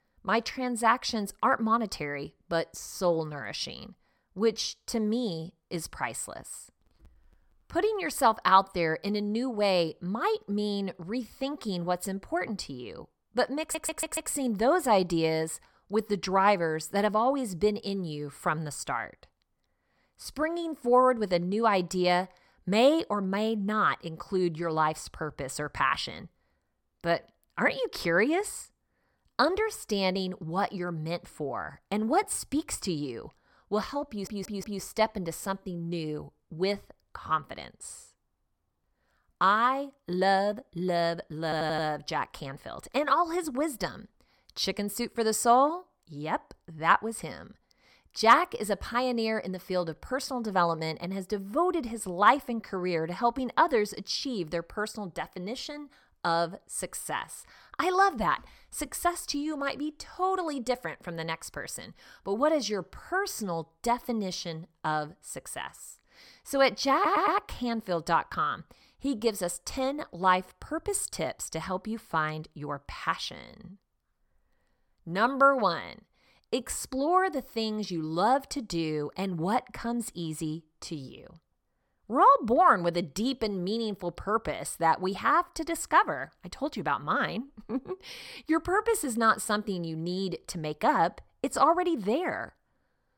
My transactions aren't monetary, but soul nourishing, which to me is priceless. Putting yourself out there in a new way might mean rethinking what's important to you. But mixing those ideas with the drivers that have always been in you from the start. Springing forward with a new idea may or may not include your life's purpose or passion. But aren't you curious? Understanding what you're meant for and what speaks to you will help you step into something new with confidence. I love, love, love Jack Canfield and all his wisdom. Chicken suit for the soul? Yep, that was him. Jack is a pioneer in the field of personal development and has devoted his life and career to helping others achieve their personal definition of success. I love that. Success to you might be totally different from the next person, but what is your personal definition of success? So at jackcanfield.com, he gives us 10 life purpose tips to help you find your passion. Number one, explore the things you love to do and what comes easy to you. We're all born with a deep and meaningful purpose that we have to discover. I told you about mine. Your purpose is not something you need to make up, it's already there.